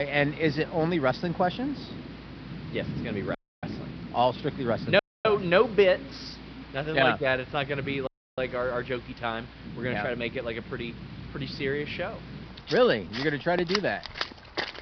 And is it only wrestling questions? Yes, it's gonna be wrestling. All strictly wrestling. No, questions. no bits, nothing yeah. like that. It's not gonna be like our, our jokey time. We're gonna yeah. try to make it like a pretty, pretty serious show. Really? You're gonna try to do that